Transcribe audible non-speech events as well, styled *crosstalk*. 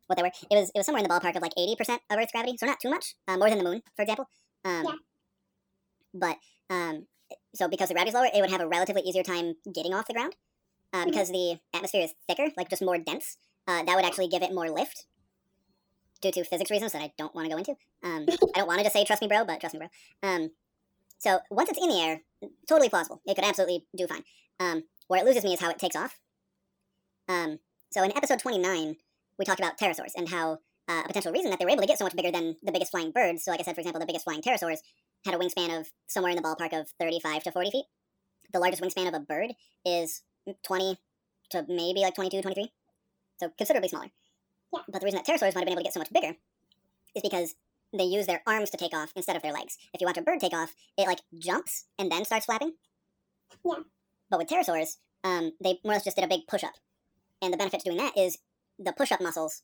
what they were. It was it was somewhere in the ballpark of like eighty percent of Earth's gravity. So not too much. Uh, more than the Moon, for example. Um, yeah. But um, so because the gravity is lower, it would have a relatively easier time getting off the ground uh, mm-hmm. because the atmosphere is. Thicker, like just more dense, uh, that would actually give it more lift due to physics reasons that I don't want to go into. Um, *laughs* I don't want to just say, trust me, bro, but trust me, bro. Um, so once it's in the air, totally plausible. It could absolutely do fine. Um, where it loses me is how it takes off. Um, so in episode 29, we talked about pterosaurs and how. Uh, a potential reason that they were able to get so much bigger than the biggest flying birds. So, like I said, for example, the biggest flying pterosaurs had a wingspan of somewhere in the ballpark of 35 to 40 feet. The largest wingspan of a bird is 20 to maybe like 22, 23. So, considerably smaller. Yeah. But the reason that pterosaurs might have been able to get so much bigger is because they use their arms to take off instead of their legs if you watch a bird take off it like jumps and then starts flapping yeah but with pterosaurs um they more or less just did a big push up and the benefit to doing that is the push up muscles